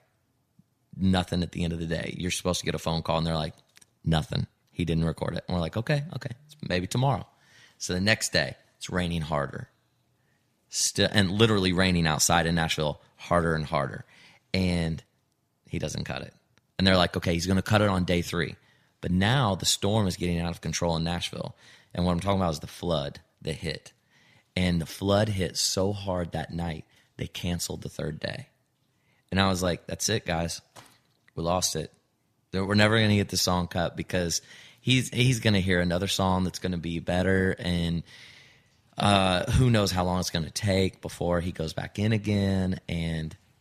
nothing at the end of the day. You're supposed to get a phone call and they're like, nothing. He didn't record it. And we're like, okay, okay. It's maybe tomorrow. So the next day, it's raining harder. St- and literally raining outside in Nashville harder and harder. And he doesn't cut it. And they're like, okay, he's gonna cut it on day three. But now the storm is getting out of control in Nashville. And what I'm talking about is the flood, that hit. And the flood hit so hard that night, they canceled the third day. And I was like, That's it, guys. We lost it. We're never gonna get the song cut because he's he's gonna hear another song that's gonna be better and uh who knows how long it's gonna take before he goes back in again and